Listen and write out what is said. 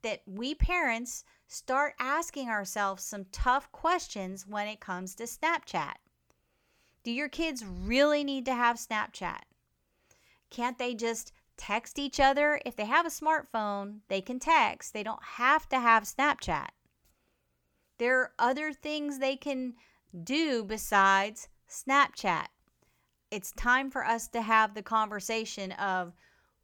that we parents start asking ourselves some tough questions when it comes to Snapchat. Do your kids really need to have Snapchat? Can't they just text each other? If they have a smartphone, they can text, they don't have to have Snapchat. There are other things they can do besides Snapchat. It's time for us to have the conversation of